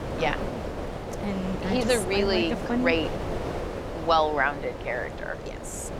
um, and he's I just, a really I a funny... great well-rounded character yes